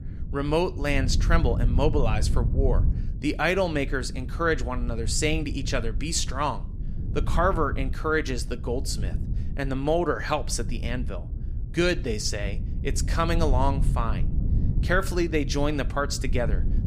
Remote lands tremble and mobilize for war. The idol makers encourage one another, saying to each other, Be strong. The carver encourages the goldsmith, and the molder helps at the anvil. Good, they say, it's coming along fine. Carefully they join the parts together,